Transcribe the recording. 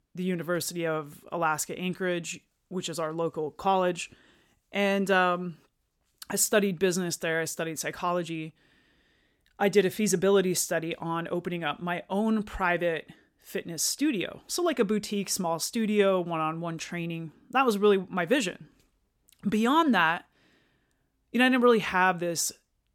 the University of Alaska Anchorage, which is our local college. And um, I studied business there. I studied psychology. I did a feasibility study on opening up my own private fitness studio. So, like a boutique small studio, one on one training. That was really my vision. Beyond that, you know, I didn't really have this